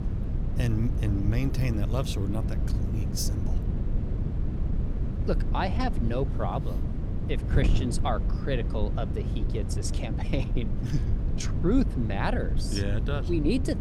and and maintain that love sword, not that clinging symbol. Look, I have no problem if Christians are critical of the He Gets This campaign. truth matters. Yeah, it does. We need to